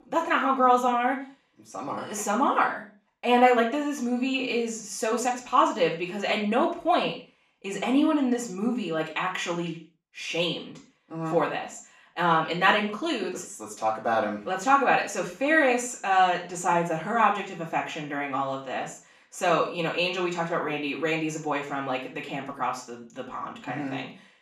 that's not how girls are. Some are. Some are. And I like that this movie is so sex positive because at no point is anyone in this movie like actually shamed mm-hmm. for this, um, and that includes. Let's, let's talk about him. Let's talk about it. So Ferris uh, decides that her object of affection during all of this. So you know, Angel. We talked about Randy. Randy's a boy from like the camp across the the pond kind of mm-hmm. thing.